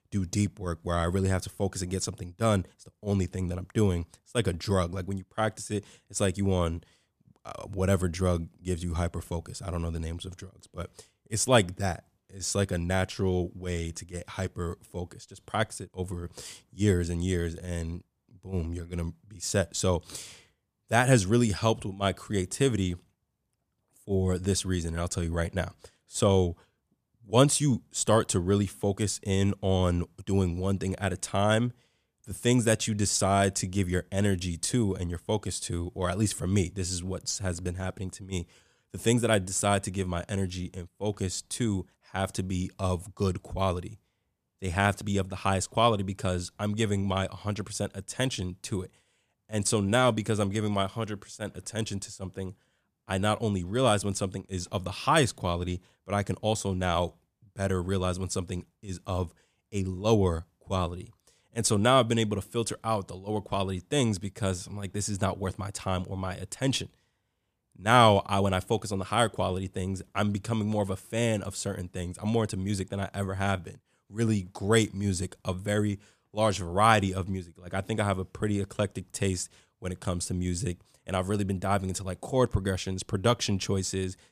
do deep work where I really have to focus and get something done. It's the only thing that I'm doing. It's like a drug. Like when you practice it, it's like you on whatever drug gives you hyper focus. I don't know the names of drugs, but it's like that. It's like a natural way to get hyper focused. Just practice it over years and years, and boom, you're gonna be set. So, that has really helped with my creativity for this reason. And I'll tell you right now. So, once you start to really focus in on doing one thing at a time, the things that you decide to give your energy to and your focus to, or at least for me, this is what has been happening to me the things that I decide to give my energy and focus to have to be of good quality. They have to be of the highest quality because I'm giving my 100% attention to it. And so now because I'm giving my 100% attention to something, I not only realize when something is of the highest quality, but I can also now better realize when something is of a lower quality. And so now I've been able to filter out the lower quality things because I'm like this is not worth my time or my attention now I, when i focus on the higher quality things i'm becoming more of a fan of certain things i'm more into music than i ever have been really great music a very large variety of music like i think i have a pretty eclectic taste when it comes to music and i've really been diving into like chord progressions production choices